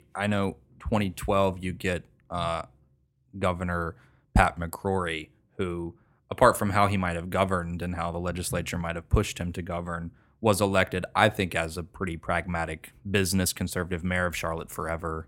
i know 2012 you get uh, governor pat mccrory who apart from how he might have governed and how the legislature might have pushed him to govern was elected, I think, as a pretty pragmatic business conservative mayor of Charlotte forever.